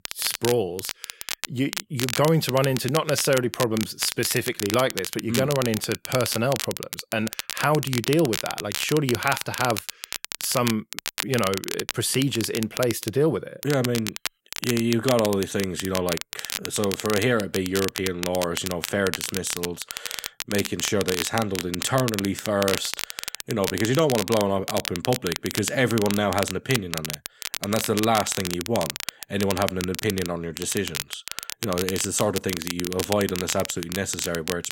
sprawls, you, you're going to run into not necessarily problems specifically like this, but you're mm. going to run into personnel problems. And how do you deal with that? Like, surely you have to have some, you know, procedures in place to deal with it. Yeah, I mean, yeah, you've got all these things, you know, like, so for here, it'd be European laws, you know, fair dismissals, making sure that it's handled internally first, you know, because you don't want to blow it up in public because everyone now has an opinion on it. And that's the last thing you want. Anyone having an opinion on your decisions, you know, it's the sort of things that you avoid unless absolutely necessary where it's